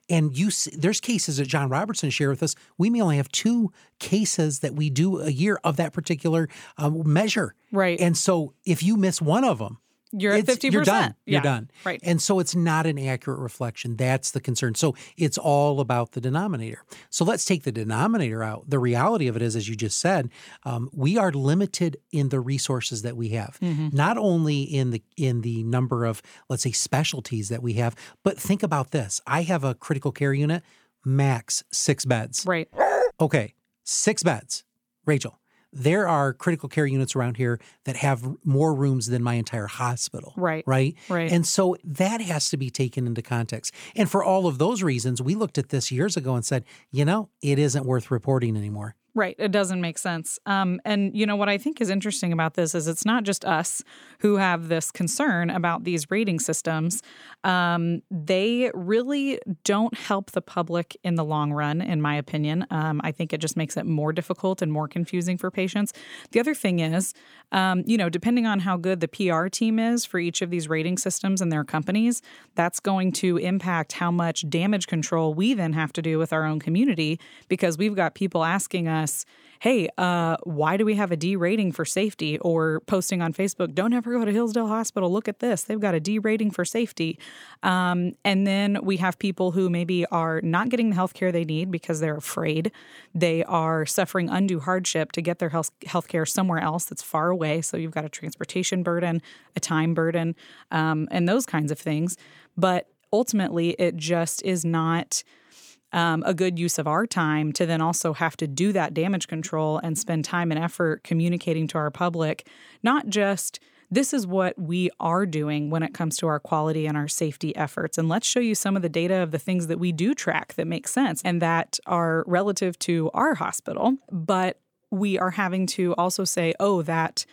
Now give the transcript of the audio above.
And you see, there's cases that John Robertson shared with us. We may only have two cases that we do a year of that particular uh, measure, right? And so, if you miss one of them. You're it's, at fifty percent. Yeah. You're done, right? And so it's not an accurate reflection. That's the concern. So it's all about the denominator. So let's take the denominator out. The reality of it is, as you just said, um, we are limited in the resources that we have, mm-hmm. not only in the in the number of let's say specialties that we have, but think about this. I have a critical care unit, max six beds. Right. Okay, six beds, Rachel. There are critical care units around here that have more rooms than my entire hospital. Right. right. Right. And so that has to be taken into context. And for all of those reasons, we looked at this years ago and said, you know, it isn't worth reporting anymore. Right, it doesn't make sense. Um, and, you know, what I think is interesting about this is it's not just us who have this concern about these rating systems. Um, they really don't help the public in the long run, in my opinion. Um, I think it just makes it more difficult and more confusing for patients. The other thing is, um, you know, depending on how good the PR team is for each of these rating systems and their companies, that's going to impact how much damage control we then have to do with our own community because we've got people asking us. Hey, uh, why do we have a D rating for safety? Or posting on Facebook, don't ever go to Hillsdale Hospital. Look at this. They've got a D rating for safety. Um, and then we have people who maybe are not getting the health care they need because they're afraid. They are suffering undue hardship to get their health care somewhere else that's far away. So you've got a transportation burden, a time burden, um, and those kinds of things. But ultimately, it just is not. Um, a good use of our time to then also have to do that damage control and spend time and effort communicating to our public, not just this is what we are doing when it comes to our quality and our safety efforts. And let's show you some of the data of the things that we do track that make sense and that are relative to our hospital. But we are having to also say, oh, that